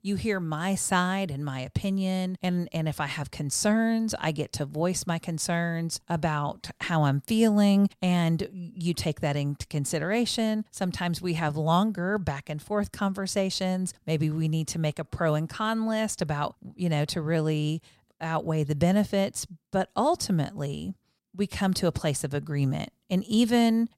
you hear my side and my opinion and and if I have concerns, I get to voice my concerns about how I'm feeling and you take that into consideration. Sometimes we have longer back and forth conversations. Maybe we need to make a pro and con list about, you know, to really outweigh the benefits, but ultimately, we come to a place of agreement. And even